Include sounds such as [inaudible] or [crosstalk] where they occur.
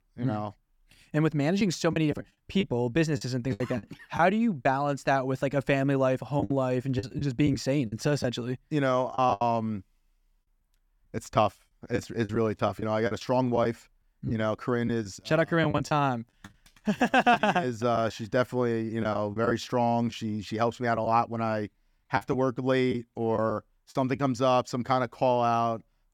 you mm-hmm. know. And with managing so many different people, businesses and things like that, [laughs] how do you balance that with like a family life, home life, and just just being sane and so essentially? You know, um, it's tough. It's it's really tough. You know, I got a strong wife, mm-hmm. you know, Corinne is shout uh, out Corinne one time. [laughs] is uh, she's definitely you know very strong. She she helps me out a lot when I have to work late or something comes up, some kind of call out.